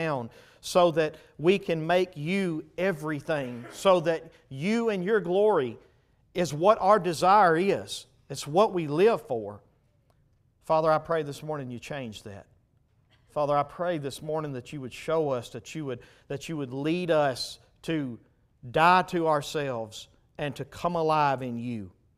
so that we can make you everything, so that you and your glory. Is what our desire is. It's what we live for. Father, I pray this morning you change that. Father, I pray this morning that you would show us, that you would, that you would lead us to die to ourselves and to come alive in you.